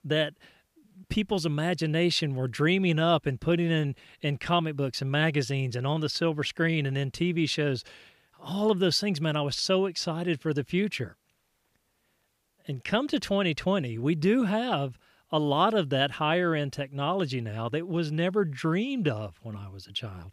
that people's imagination were dreaming up and putting in, in comic books and magazines and on the silver screen and in TV shows. All of those things, man, I was so excited for the future. And come to 2020 we do have a lot of that higher end technology now that was never dreamed of when I was a